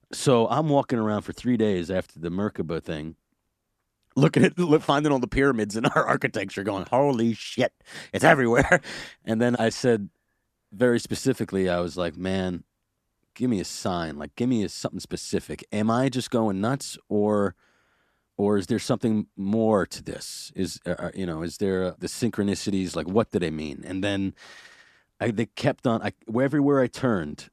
so i'm walking around for three days after the merkaba thing Looking at it, look, finding all the pyramids in our architecture, going holy shit, it's everywhere. And then I said, very specifically, I was like, "Man, give me a sign! Like, give me a, something specific. Am I just going nuts, or, or is there something more to this? Is uh, you know, is there a, the synchronicities? Like, what do they mean?" And then I, they kept on. I, everywhere I turned,